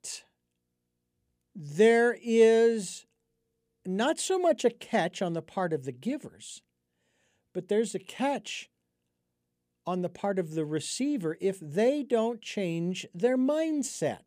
there is not so much a catch on the part of the givers, but there's a catch on the part of the receiver if they don't change their mindset.